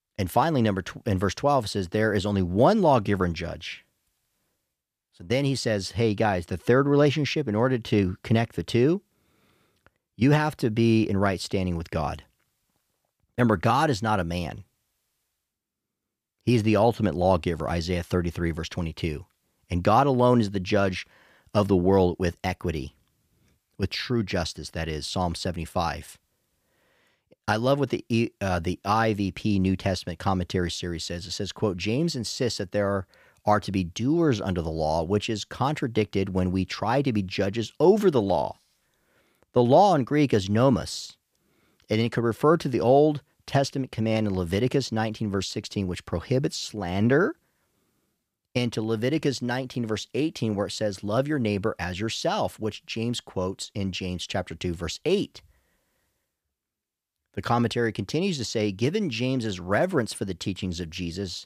and finally number tw- in verse 12 says there is only one lawgiver and judge so then he says, Hey guys, the third relationship, in order to connect the two, you have to be in right standing with God. Remember, God is not a man. He's the ultimate lawgiver, Isaiah 33, verse 22. And God alone is the judge of the world with equity, with true justice, that is, Psalm 75. I love what the uh, the IVP New Testament commentary series says. It says, quote, James insists that there are are to be doers under the law, which is contradicted when we try to be judges over the law. The law in Greek is nomos, And it could refer to the Old Testament command in Leviticus 19, verse 16, which prohibits slander, and to Leviticus 19, verse 18, where it says, Love your neighbor as yourself, which James quotes in James chapter 2, verse 8. The commentary continues to say, Given James's reverence for the teachings of Jesus,